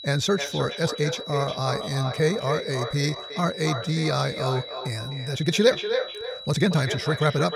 and search for S H R I N K R A P R A D I O, and that should get you there. Once again, time to shrink wrap it up.